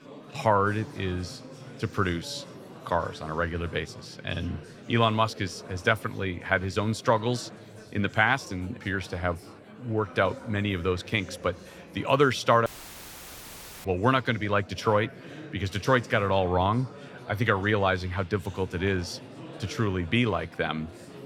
hard it is to produce Cars on a regular basis. And Elon Musk is, has definitely had his own struggles in the past and appears to have worked out many of those kinks. But the other startups well, we're not going to be like Detroit because Detroit's got it all wrong, I think are realizing how difficult it is to truly be like them.